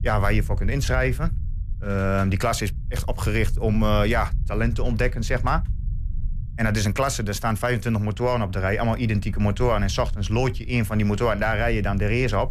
Ja, waar je voor kunt inschrijven. Uh, die klasse is echt opgericht om uh, ja, talent te ontdekken, zeg maar. En dat is een klasse, daar staan 25 motoren op de rij. Allemaal identieke motoren. En ochtends lood je een van die motoren en daar rij je dan de race op.